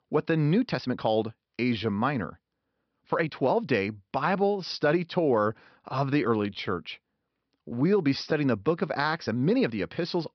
what the New Testament called Asia Minor, for a 12 day Bible study tour of the early church. We'll be studying the book of Acts and many of the epistles